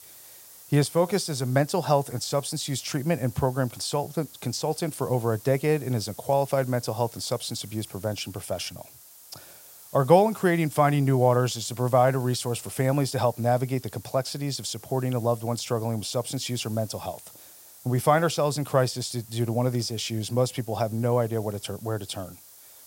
He has focused as a mental health and substance use treatment and program consultant, consultant for over a decade and is a qualified mental health and substance abuse prevention professional. Our goal in creating Finding New Waters is to provide a resource for families to help navigate the complexities of supporting a loved one struggling with substance use or mental health. When we find ourselves in crisis due to one of these issues, most people have no idea what to turn, where to turn.